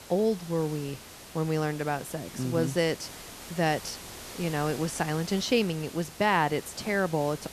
old were we when we learned about sex? Mm-hmm. Was it that, you know, it was silent and shaming? It was bad. It's terrible. It's